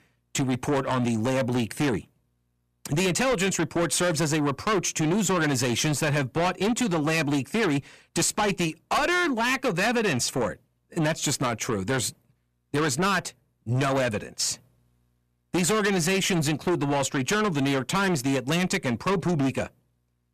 to report on the lab leak theory. The intelligence report serves as a reproach to news organizations that have bought into the lab leak theory, despite the utter lack of evidence for it. And that's just not true. There's, there is not no evidence. These organizations include the Wall Street Journal, the New York Times, the Atlantic, and ProPublica.